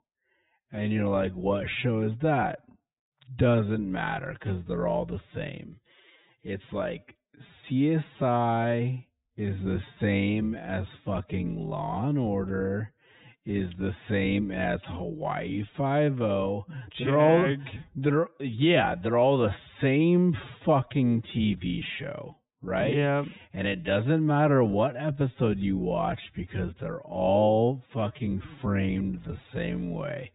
And you're like, what show is that? Doesn't matter because they're all the same. It's like CSI is the same as fucking Law & Order is the same as Hawaii 50. They they're, yeah, they're all the same fucking TV show, right? Yep. And it doesn't matter what episode you watch because they're all fucking framed the same way.